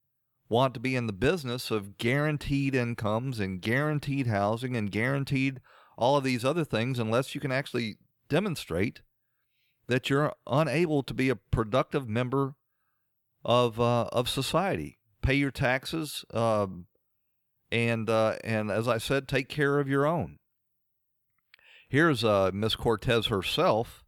want to be in the business of guaranteed incomes and guaranteed housing and guaranteed all of these other things unless you can actually demonstrate that you're unable to be a productive member of, uh, of society pay your taxes uh, and, uh, and as i said take care of your own here's uh, miss cortez herself